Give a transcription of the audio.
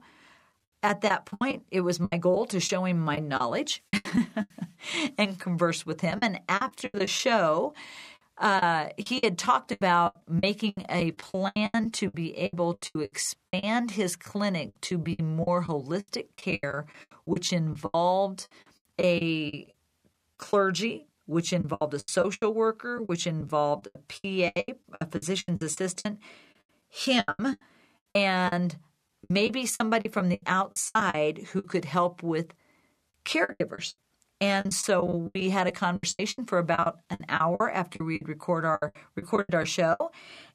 at that point, it was my goal to show him my knowledge and converse with him. And after the show, uh, he had talked about making a plan to be able to expand his clinic to be more holistic care, which involved a clergy, which involved a social worker, which involved a PA, a physician's assistant him and maybe somebody from the outside who could help with caregivers. And so we had a conversation for about an hour after we'd record our recorded our show